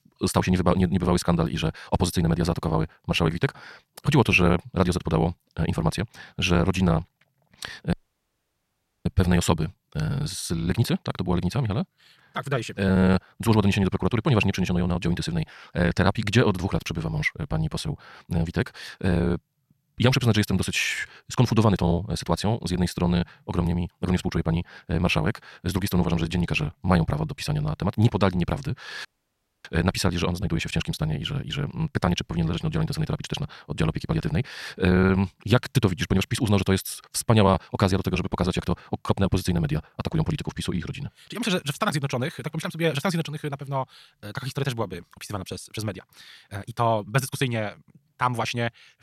stał się niewyba, nie, niebywały skandal i że opozycyjne media zaatakowały marszałek Witek. Chodziło o to, że radio Z podało informację, że rodzina pewnej osoby z Legnicy, tak to była Legnica, Michale? Tak, wydaje się. Złożyła doniesienie do prokuratury, ponieważ nie przeniesiono ją na oddział intensywnej terapii, gdzie od dwóch lat przebywa mąż pani poseł Witek. Ja muszę przyznać, że jestem dosyć skonfudowany tą sytuacją. Z jednej strony Ogromnie mi ogromnie współczuje pani marszałek. Z drugiej strony uważam, że dziennikarze mają prawo do pisania na temat. Nie podali nieprawdy napisali, że on znajduje się w ciężkim stanie i że, i że pytanie, czy powinien leżeć na oddziale intensywnej terapii, czy też na oddziale opieki paliatywnej. Y- jak ty to widzisz? Ponieważ PiS uznał, że to jest wspaniała okazja do tego, żeby pokazać, jak to okropne opozycyjne media atakują polityków PiSu i ich rodziny. Czyli ja myślę, że, że w Stanach Zjednoczonych, tak pomyślałem sobie, że w Stanach Zjednoczonych na pewno taka historia też byłaby opisywana przez, przez media. I to bezdyskusyjnie tam właśnie